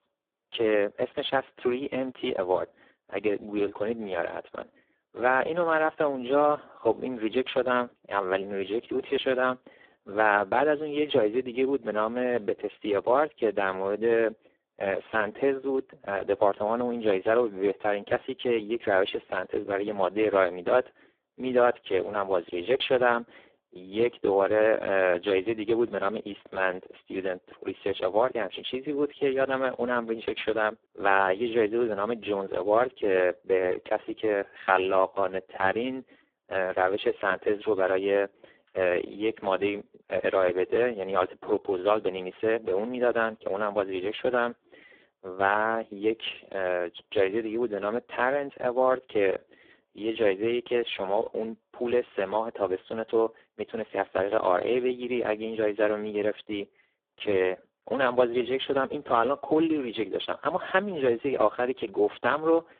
که اسمش از 3MT Award اگه گویل کنید میاره حتما و اینو من رفتم اونجا خب این, ریجک شدم. این ریجکت شدم اولین ریجکتی بود شدم و بعد از اون یه جایزه دیگه بود به نام بتستی اوارد که در مورد سنتز بود دپارتمان اون این جایزه رو به بهترین کسی که یک روش سنتز برای یه ماده رای میداد میداد که اونم باز ریجکت شدم یک دوباره جایزه دیگه بود به نام Eastman Student Research Award یه همچین چیزی بود که یادم اونم ریچک شدم و یه جایزه بود به نام جونز Award که به کسی که خلاقانه ترین روش سنتز رو برای یک ماده ارائه بده یعنی حالت پروپوزال به به اون میدادن که اونم باز ریجکت شدم و یک جایزه دیگه بود به نام Tarrant Award که یه جایزه ای که شما اون پول سه ماه تابستون تو میتونستی از طریق آر ای بگیری اگه این جایزه رو میگرفتی که اونم باز ریجکت شدم این تا الان کلی ریجکت داشتم اما همین جایزه ای آخری که گفتم رو